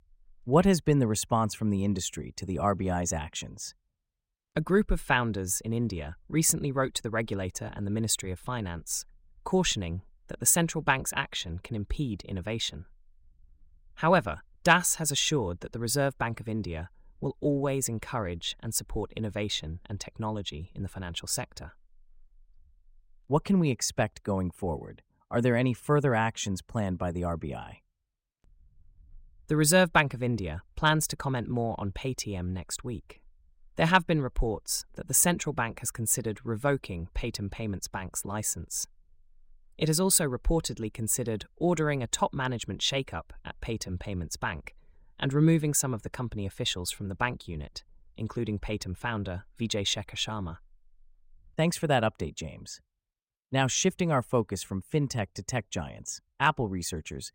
What has been the response from the industry to the RBI's actions? A group of founders in India recently wrote to the regulator and the Ministry of Finance cautioning that the central bank's action can impede innovation however das has assured that the reserve bank of india will always encourage and support innovation and technology in the financial sector what can we expect going forward are there any further actions planned by the rbi the reserve bank of india plans to comment more on paytm next week there have been reports that the central bank has considered revoking paytm payments bank's license it has also reportedly considered ordering a top management shakeup at Payton Payments Bank and removing some of the company officials from the bank unit, including Payton founder Vijay Shekhar Sharma. Thanks for that update James. Now shifting our focus from fintech to tech giants. Apple researchers